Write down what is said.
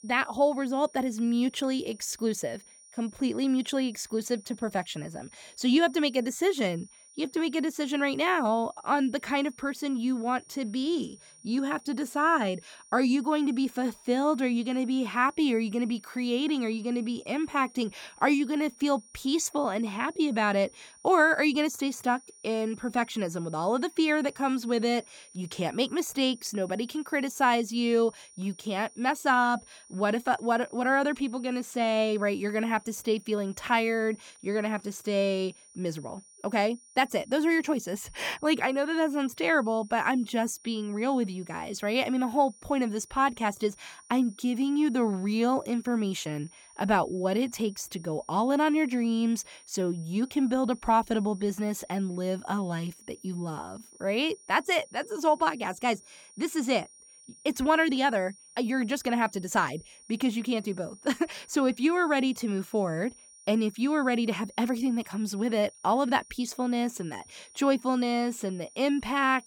that whole result that is mutually exclusive, completely mutually exclusive to perfectionism. So you have to make a decision. You have to make a decision right now on the kind of person you want to be. You have to decide. Are you going to be fulfilled? Are you going to be happy? Are you going to be creating? Are you going to be impacting? Are you going to feel peaceful and happy about it? Or are you going to stay stuck in perfectionism with all of the fear that comes with it? You can't make mistakes. Nobody can criticize you. You can't mess up. What if what, what are other people going to say? Right? You're going to have to stay feeling tired. You're going to have to stay miserable. Okay, that's it. Those are your choices. Like, I know that that sounds terrible, but I'm just being real with you guys, right? I mean, the whole point of this podcast is I'm giving you the real information about what it takes to go all in on your dreams so you can build a profitable business and live a life that you love, right? That's it. That's this whole podcast. Guys, this is it. It's one or the other. You're just gonna have to decide because you can't do both. So, if you are ready to move forward, and if you are ready to have everything that comes with it, all of that peacefulness and that joyfulness and the